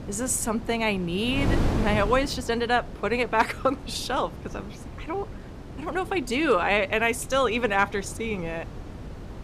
is this something I need? And I always just ended up putting it back on the shelf cuz I was just like I don't I don't know if I do. I and I still even after seeing it,